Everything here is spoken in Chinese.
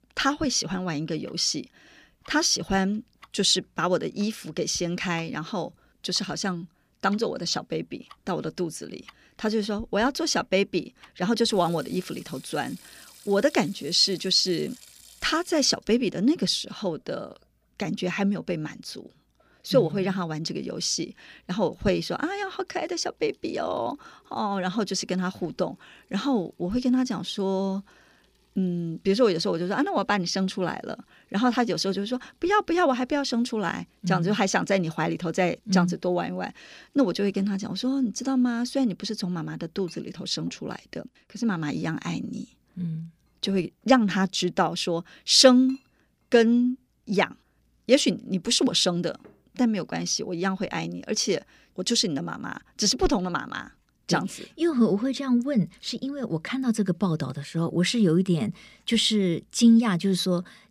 她会喜欢玩一个游戏，她喜欢就是把我的衣服给掀开，然后就是好像。当做我的小 baby 到我的肚子里，他就说我要做小 baby，然后就是往我的衣服里头钻。我的感觉是，就是他在小 baby 的那个时候的感觉还没有被满足，所以我会让他玩这个游戏，嗯、然后我会说：“哎呀，好可爱的小 baby 哦哦！”然后就是跟他互动，然后我会跟他讲说。嗯，比如说我有时候我就说啊，那我要把你生出来了，然后他有时候就是说不要不要，我还不要生出来，这样子就还想在你怀里头再这样子多玩一玩，嗯、那我就会跟他讲，我说你知道吗？虽然你不是从妈妈的肚子里头生出来的，可是妈妈一样爱你，嗯，就会让他知道说生跟养，也许你不是我生的，但没有关系，我一样会爱你，而且我就是你的妈妈，只是不同的妈妈。这样子，因为我会这样问，是因为我看到这个报道的时候，我是有一点就是惊讶，就是说